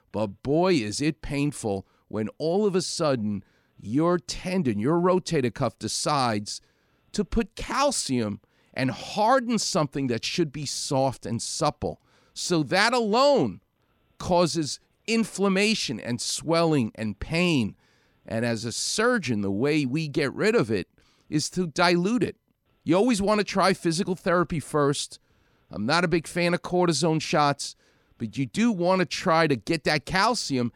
but boy, is it painful when all of a sudden your tendon, your rotator cuff decides to put calcium and harden something that should be soft and supple. So that alone causes inflammation and swelling and pain. And as a surgeon the way we get rid of it is to dilute it. You always want to try physical therapy first. I'm not a big fan of cortisone shots, but you do want to try to get that calcium